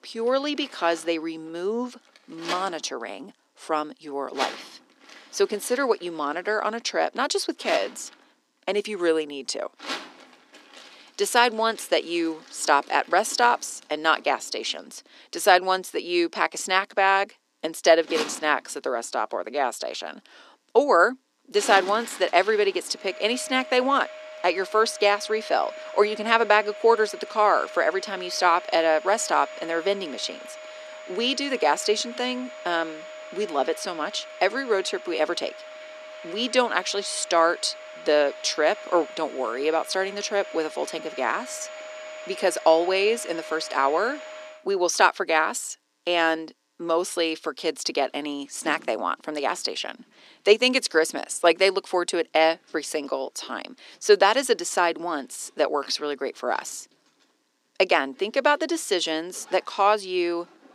Purely because they remove monitoring from your life. So consider what you monitor on a trip, not just with kids, and if you really need to. Decide once that you stop at rest stops and not gas stations. Decide once that you pack a snack bag instead of getting snacks at the rest stop or the gas station. Or decide once that everybody gets to pick any snack they want. At your first gas refill, or you can have a bag of quarters at the car for every time you stop at a rest stop and there are vending machines. We do the gas station thing. Um, we love it so much. Every road trip we ever take, we don't actually start the trip or don't worry about starting the trip with a full tank of gas because always in the first hour we will stop for gas and Mostly for kids to get any snack they want from the gas station. They think it's Christmas. Like they look forward to it every single time. So that is a decide once that works really great for us. Again, think about the decisions that cause you